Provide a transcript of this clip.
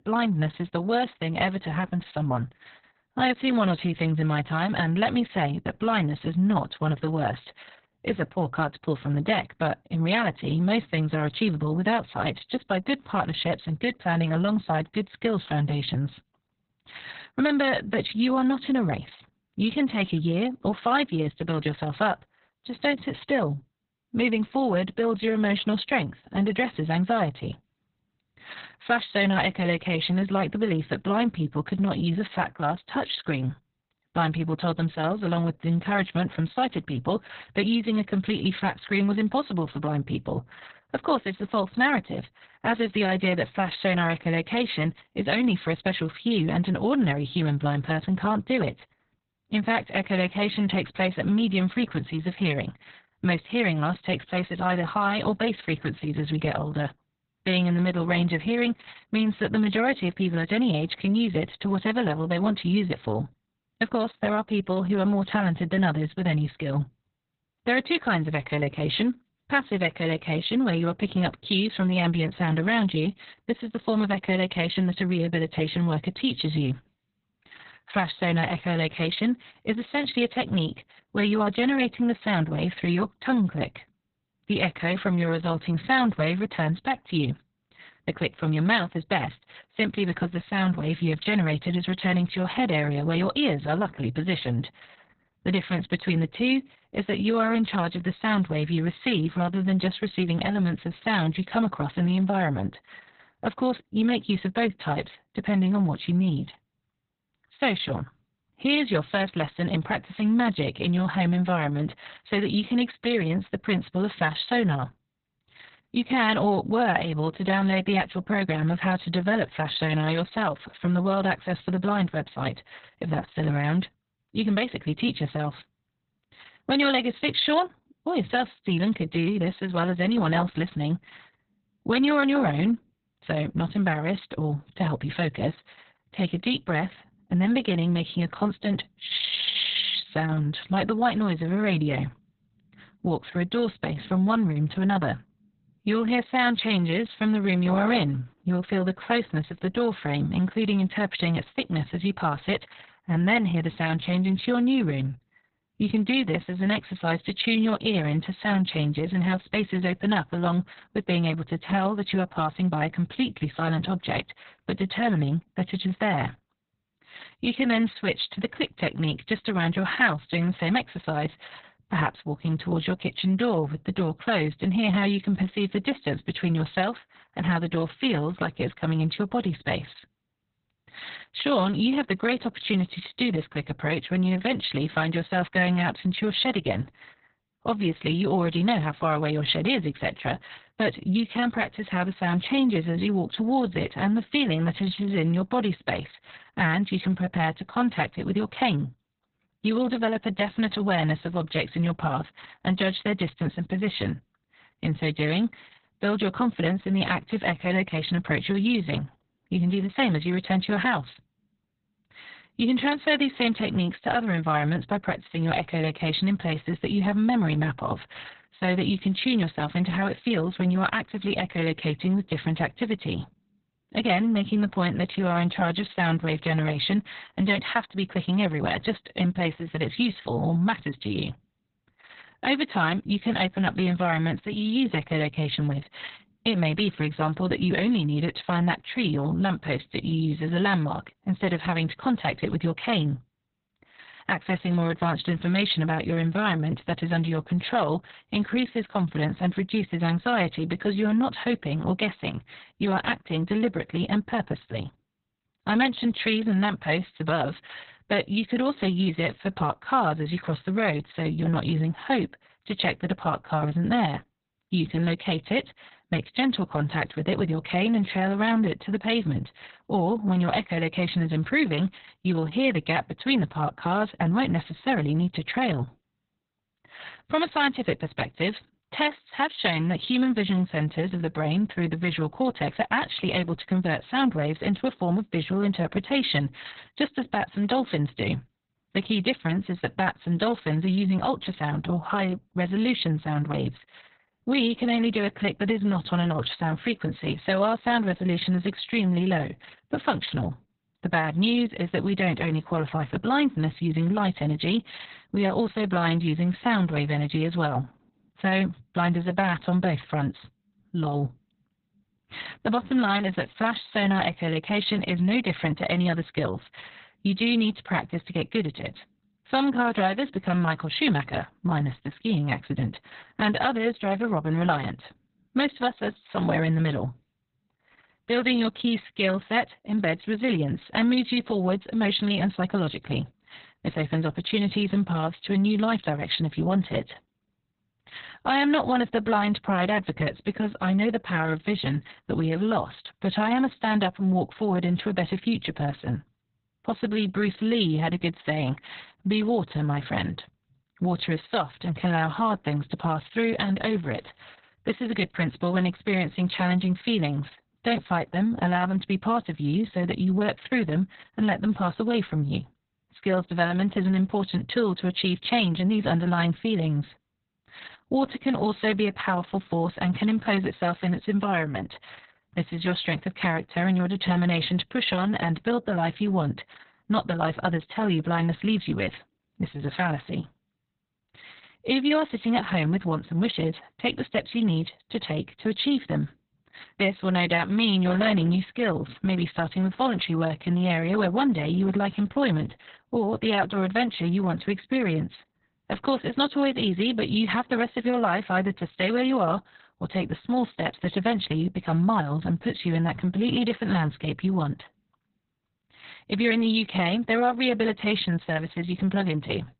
blindness is the worst thing ever to happen to someone. I have seen one or two things in my time, and let me say that blindness is not one of the worst. It's a poor card to pull from the deck, but in reality, most things are achievable without sight just by good partnerships and good planning alongside good skills foundations. Remember that you are not in a race. You can take a year or five years to build yourself up. Just don't sit still. Moving forward builds your emotional strength and addresses anxiety. Flash sonar echolocation is like the belief that blind people could not use a flat glass touch screen. Blind people told themselves, along with the encouragement from sighted people, that using a completely flat screen was impossible for blind people. Of course, it's a false narrative, as is the idea that flash sonar echolocation is only for a special few and an ordinary human blind person can't do it. In fact, echolocation takes place at medium frequencies of hearing. Most hearing loss takes place at either high or base frequencies as we get older. Being in the middle range of hearing means that the majority of people at any age can use it to whatever level they want to use it for. Of course, there are people who are more talented than others with any skill. There are two kinds of echolocation, passive echolocation where you are picking up cues from the ambient sound around you. This is the form of echolocation that a rehabilitation worker teaches you. Flash sonar echolocation is essentially a technique where you are generating the sound wave through your tongue click. The echo from your resulting sound wave returns back to you. The click from your mouth is best, simply because the sound wave you have generated is returning to your head area where your ears are luckily positioned. The difference between the two is that you are in charge of the sound wave you receive rather than just receiving elements of sound you come across in the environment. Of course, you make use of both types depending on what you need. So, Sean, here's your first lesson in practicing magic in your home environment so that you can experience the principle of flash sonar. You can or were able to download the actual program of how to develop flash sonar yourself from the World Access for the Blind website, if that's still around. You can basically teach yourself. When your leg is fixed, Sean, or yourself, Stephen could do this as well as anyone else listening. When you're on your own, so not embarrassed or to help you focus, take a deep breath. And then beginning making a constant shh sound, like the white noise of a radio. Walk through a door space from one room to another. You will hear sound changes from the room you are in. You will feel the closeness of the door frame, including interpreting its thickness as you pass it, and then hear the sound change into your new room. You can do this as an exercise to tune your ear into sound changes and how spaces open up along with being able to tell that you are passing by a completely silent object, but determining that it is there. You can then switch to the click technique just around your house doing the same exercise perhaps walking towards your kitchen door with the door closed and hear how you can perceive the distance between yourself and how the door feels like it's coming into your body space. Sean, you have the great opportunity to do this click approach when you eventually find yourself going out into your shed again. Obviously, you already know how far away your shed is, etc., but you can practice how the sound changes as you walk towards it and the feeling that it is in your body space, and you can prepare to contact it with your cane. You will develop a definite awareness of objects in your path and judge their distance and position. In so doing, build your confidence in the active echolocation approach you're using. You can do the same as you return to your house. You can transfer these same techniques to other environments by practicing your echolocation in places that you have a memory map of, so that you can tune yourself into how it feels when you are actively echolocating with different activity. Again, making the point that you are in charge of sound wave generation and don't have to be clicking everywhere, just in places that it's useful or matters to you. Over time, you can open up the environments that you use echolocation with. It may be, for example, that you only need it to find that tree or lamppost that you use as a landmark, instead of having to contact it with your cane. Accessing more advanced information about your environment that is under your control increases confidence and reduces anxiety because you are not hoping or guessing. You are acting deliberately and purposefully. I mentioned trees and lampposts above, but you could also use it for parked cars as you cross the road, so you're not using hope to check that a parked car isn't there. You can locate it, make gentle contact with it with your cane and trail around it to the pavement. Or, when your echolocation is improving, you will hear the gap between the parked cars and won't necessarily need to trail. From a scientific perspective, tests have shown that human vision centers of the brain through the visual cortex are actually able to convert sound waves into a form of visual interpretation, just as bats and dolphins do. The key difference is that bats and dolphins are using ultrasound or high resolution sound waves. We can only do a click that is not on an ultrasound frequency, so our sound resolution is extremely low, but functional. The bad news is that we don't only qualify for blindness using light energy, we are also blind using sound wave energy as well. So, blind as a bat on both fronts. LOL. The bottom line is that flash sonar echolocation is no different to any other skills. You do need to practice to get good at it. Some car drivers become Michael Schumacher minus the skiing accident, and others drive a Robin Reliant. Most of us are somewhere in the middle. Building your key skill set embeds resilience and moves you forwards emotionally and psychologically. This opens opportunities and paths to a new life direction if you want it. I am not one of the blind pride advocates because I know the power of vision that we have lost, but I am a stand up and walk forward into a better future person. Possibly Bruce Lee had a good saying, Be water, my friend. Water is soft and can allow hard things to pass through and over it. This is a good principle when experiencing challenging feelings. Don't fight them, allow them to be part of you so that you work through them and let them pass away from you. Skills development is an important tool to achieve change in these underlying feelings. Water can also be a powerful force and can impose itself in its environment. This is your strength of character and your determination to push on and build the life you want, not the life others tell you blindness leaves you with. This is a fallacy. If you are sitting at home with wants and wishes, take the steps you need to take to achieve them. This will no doubt mean you're learning new skills, maybe starting with voluntary work in the area where one day you would like employment or the outdoor adventure you want to experience. Of course, it's not always easy, but you have the rest of your life either to stay where you are or take the small steps that eventually become miles and puts you in that completely different landscape you want if you're in the uk there are rehabilitation services you can plug into